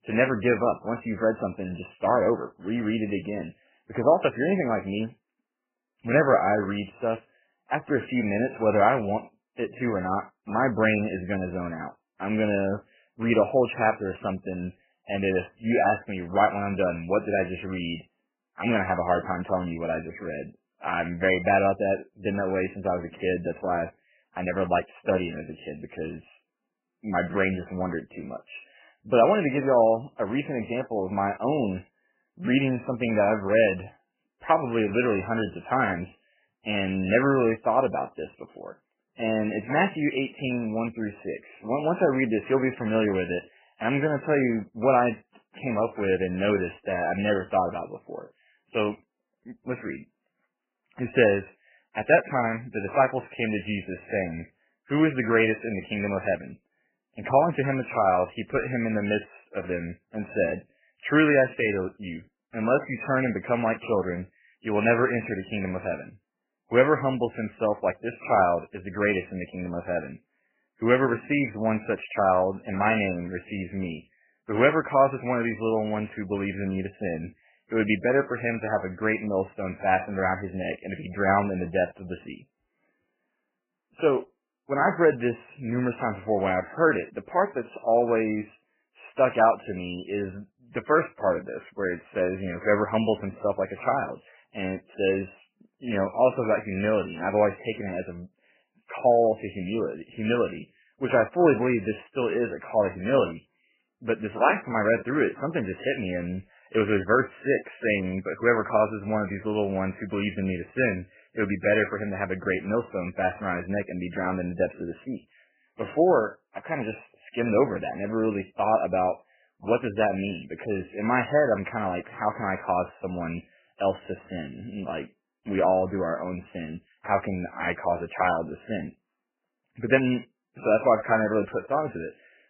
to never give up. Once you've read something, just start over, reread it again. Because also, if you're anything like me, whenever I read stuff, after a few minutes, whether I want it to or not, my brain is going to zone out. I'm going to read a whole chapter or something and then if you ask me right when I'm done what did I just read, I'm going to have a hard time telling you what I just read. I'm very bad about that. Been that way since I was a kid. That's why I never liked studying as a kid because my brain just wandered too much. But I wanted to give y'all a recent example of my own reading something that I've read probably literally hundreds of times and never really thought about this before. And it's Matthew 18, one through 6. Once I read this, you'll be familiar with it. And I'm going to tell you what I came up with and noticed that I've never thought about before. So let's read. It says At that time, the disciples came to Jesus, saying, Who is the greatest in the kingdom of heaven? And calling to him a child, he put him in the midst of them and said, Truly I say to you, unless you turn and become like children, you will never enter the kingdom of heaven. Whoever humbles himself like this child is the greatest in the kingdom of heaven. Whoever receives one such child in my name receives me. But whoever causes one of these little ones who believes in me to sin, it would be better for him to have a great millstone fastened around his neck and to be drowned in the depth of the sea. So, when I've read this numerous times before, when I've heard it, the part that's always stuck out to me is the first part of this, where it says, you know, whoever humbles himself like a child, and it says you know also about humility and i've always taken it as a call to humility which i fully believe this still is a call to humility but this last time i read through it something just hit me and it was with verse 6 saying but whoever causes one of these little ones who believes in me to sin it would be better for him to have a great millstone fastened around his neck and be drowned in the depths of the sea before i've kind of just skimmed over that never really thought about what does that mean because in my head i'm kind of like how can i cause someone else to sin like we all do our own sin. How can I cause a child to sin? But then, so that's why I've kind of really put thought into it.